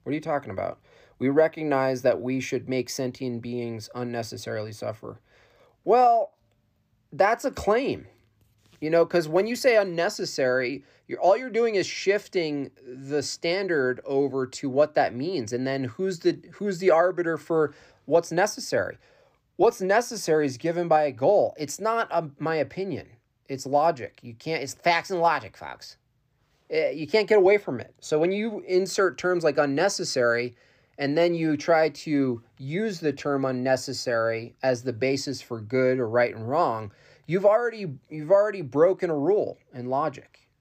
What are you talking about? We recognize that we should make sentient beings unnecessarily suffer. Well, that's a claim. You know, cuz when you say unnecessary, you're all you're doing is shifting the standard over to what that means and then who's the who's the arbiter for what's necessary? What's necessary is given by a goal. It's not a, my opinion. It's logic. You can't, it's facts and logic, folks. It, you can't get away from it. So when you insert terms like unnecessary, and then you try to use the term unnecessary as the basis for good or right and wrong, you've already, you've already broken a rule in logic.